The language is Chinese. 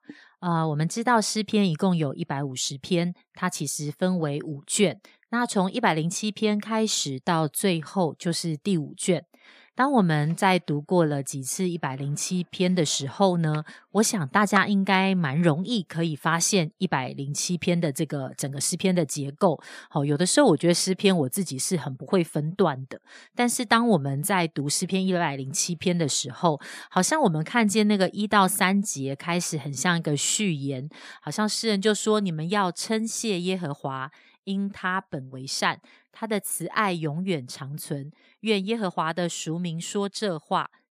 、呃，我们知道诗篇一共有一百五十篇，它其实分为五卷。那从一百零七篇开始到最后就是第五卷。当我们在读过了几次一百零七篇的时候呢，我想大家应该蛮容易可以发现一百零七篇的这个整个诗篇的结构。好、哦，有的时候我觉得诗篇我自己是很不会分段的，但是当我们在读诗篇一百零七篇的时候，好像我们看见那个一到三节开始很像一个序言，好像诗人就说：“你们要称谢耶和华，因他本为善。”他的慈爱永远长存，愿耶和华的赎名说这话。